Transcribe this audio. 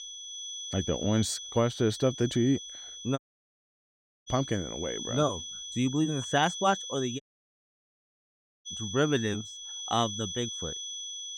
Like the orange stuff that you eat? No, pumpkin in a way, bro. No, do you believe in the Sasquatch or the Yeti? derivatives of the Bigfoot.